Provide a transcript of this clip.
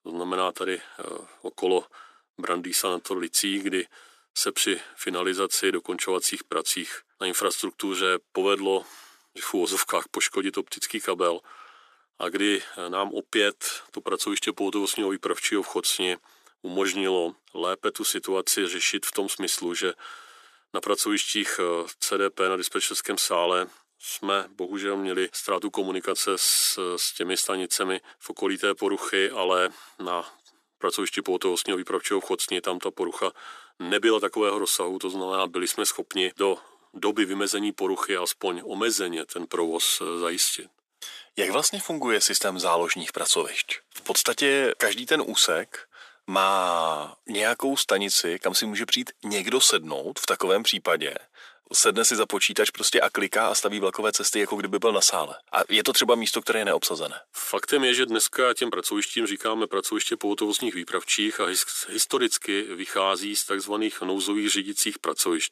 To znamená tady e, okolo Brandýsa na licí, kdy se při finalizaci dokončovacích pracích na infrastruktuře povedlo že v úvozovkách poškodit optický kabel. A kdy nám opět to pracoviště pohotovostního výpravčího v Chocni umožnilo lépe tu situaci řešit v tom smyslu, že na pracovištích CDP na dispečerském sále jsme bohužel měli ztrátu komunikace s, s těmi stanicemi v okolí té poruchy, ale na pracovišti původovostního výpravčího chodcní tam ta porucha nebyla takového rozsahu. To znamená, byli jsme schopni do doby vymezení poruchy aspoň omezeně ten provoz zajistit. Jak vlastně funguje systém záložních pracovišť? V podstatě každý ten úsek má nějakou stanici, kam si může přijít někdo sednout, v takovém případě sedne si za počítač prostě a kliká a staví vlakové cesty, jako kdyby byl na sále. A je to třeba místo, které je neobsazené. Faktem je, že dneska těm pracovištím říkáme Pracoviště pohotovostních výpravčích a his- historicky vychází z takzvaných nouzových řídicích